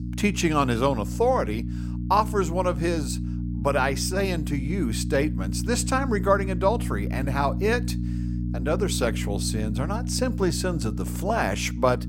teaching on his own authority, offers one of his but I say unto you statements this time regarding adultery and how it and other sexual sins are not simply sins of the flesh, but